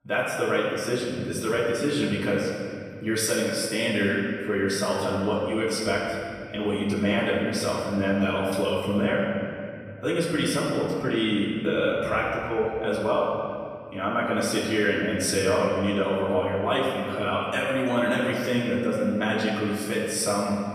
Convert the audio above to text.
that's the right decision. It's the right decision because you're setting a standard for yourself and what you expect and what you demand of yourself. And then that'll flow from there. I think it's pretty simple. It's pretty uh, practical as well. You know, I'm not going to sit here and, and say, oh, you need to overhaul your life and cut out everyone and everything that doesn't magically fit some